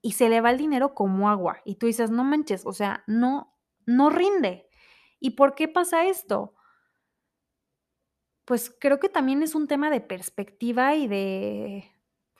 y se le va el dinero como agua. Y tú dices, no manches, o sea, no, no rinde. ¿Y por qué pasa esto? Pues creo que también es un tema de perspectiva y de...